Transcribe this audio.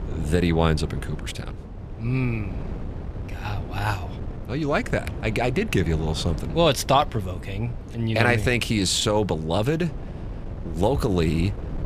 that he winds up in cooperstown mm god wow oh you like that i, I did give you a little something well it's thought-provoking and, you know, and i think he is so beloved locally